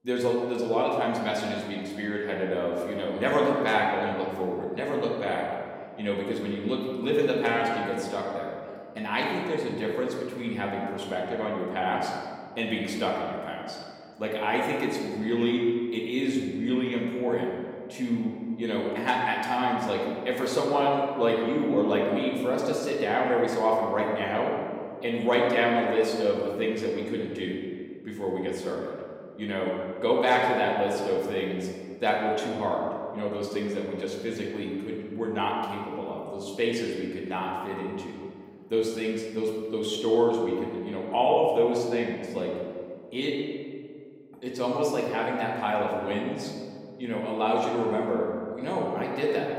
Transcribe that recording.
there's a there's a lot of times messages being spirit headed of, you know, never look back, only look forward. Never look back. You know, because when you look live in the past, you get stuck there. And I think there's a difference between having perspective on your past and being stuck in your past. Like I think it's really, it is really important to you know, ha- at times, like, and for someone like you or like me, for us to sit down every so often right now, and write down a list of the things that we couldn't do before we get started. You know, go back to that list of things that were too hard. You know those things that we just physically could were not capable of. Those spaces we could not fit into. Those things, those those stores we could, you know, all of those things like it it's almost like having that pile of wins, you know, allows you to remember, you know, I did that,